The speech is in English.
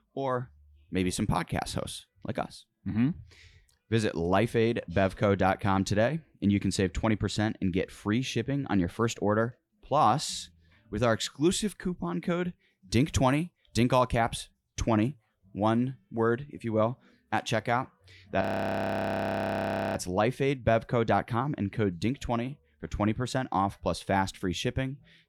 or maybe some podcast hosts like us. Mm-hmm. Visit lifeaidbevco.com today and you can save 20% and get free shipping on your first order. Plus, with our exclusive coupon code, DINK20, DINK all caps 20, one word, if you will at checkout that's lifeaidbevco.com and code dink20 for 20% off plus fast free shipping